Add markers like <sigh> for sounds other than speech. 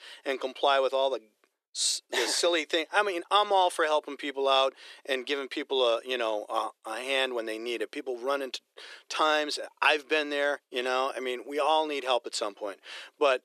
and comply with all the, the silly things. <laughs> I mean, I'm all for helping people out and giving people a you know a, a hand when they need it. People run into times I've been there, you know. I mean, we all need help at some point, but